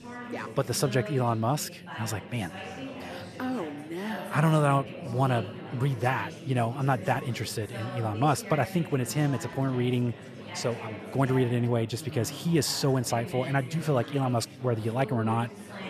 yeah. but the subject Elon Musk and I was like man oh no I don't know that I want to read that you know I'm not that interested in Elon Musk but I think when it's him it's a point of reading so I'm going to read it anyway just because he is so insightful and I do feel like Elon Musk whether you like him or not